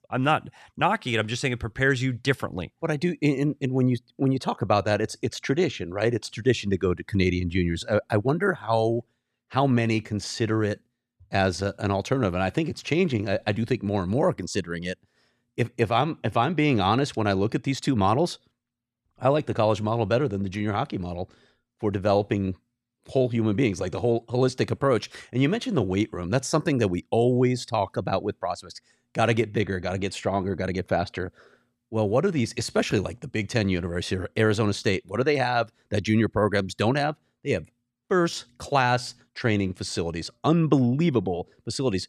I'm not knocking it. I'm just saying it prepares you differently. What I do, and, and when you when you talk about that, it's it's tradition, right? It's tradition to go to Canadian juniors. I, I wonder how how many consider it as a, an alternative. And I think it's changing. I, I do think more and more are considering it. If, if I'm, if I'm being honest, when I look at these two models, I like the college model better than the junior hockey model for developing whole human beings, like the whole holistic approach. And you mentioned the weight room. That's something that we always talk about with prospects. Got to get bigger, got to get stronger, got to get faster. Well, what are these, especially like the big 10 universe here, Arizona state, what do they have that junior programs don't have? They have first class training facilities, unbelievable facilities.